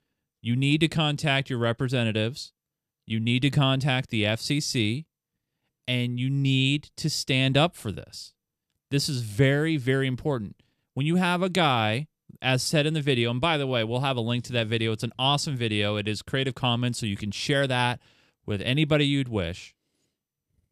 You need to contact your representatives. You need to contact the FCC. And you need to stand up for this. This is very, very important. When you have a guy, as said in the video, and by the way, we'll have a link to that video. It's an awesome video. It is Creative Commons, so you can share that with anybody you'd wish.